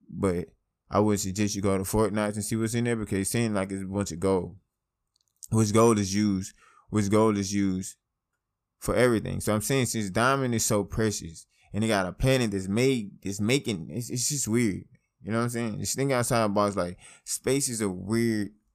but i would suggest you go to fort knox and see what's in there because it seems like it's a bunch of gold which gold is used which gold is used for everything so i'm saying since diamond is so precious and they got a planet that's, made, that's making it's, it's just weird you know what I'm saying? Just thing outside the box. Like space is a weird